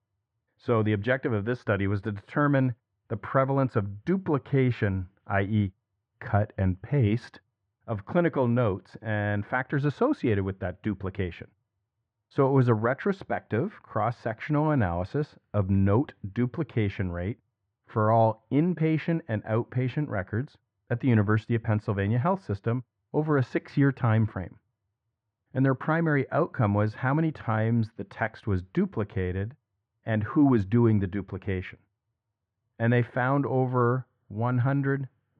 So, the objective of this study was to determine the prevalence of duplication, i.e., cut and paste, of clinical notes and factors associated with that duplication. So, it was a retrospective cross sectional analysis of note duplication rate for all inpatient and outpatient records at the University of Pennsylvania Health System over a 6-year time frame. And their primary outcome was how many times the text was duplicated and who was doing the duplication. And they found over 100